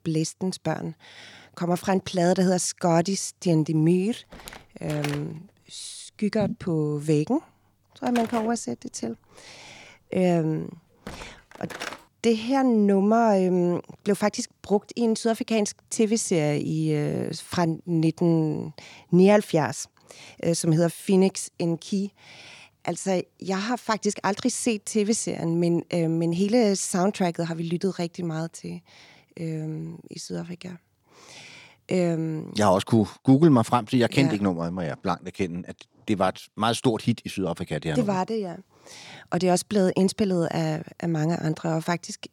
Blæstens børn. kommer fra en plade, der hedder Skottis Tjendemyr, øh, Skygger på væggen, tror jeg, man kan oversætte det til. Øh, og det her nummer øh, blev faktisk brugt i en sydafrikansk tv-serie i, øh, fra 1979, øh, som hedder Phoenix in Key. Altså, jeg har faktisk aldrig set tv-serien, men, øh, men hele soundtracket har vi lyttet rigtig meget til øh, i Sydafrika. Øh, jeg har også kunne google mig frem til, jeg kendte ja. ikke nummeret, må jeg blankt erkende, at det var et meget stort hit i Sydafrika, det her Det nummer. var det, ja. Og det er også blevet indspillet af, af mange andre, og faktisk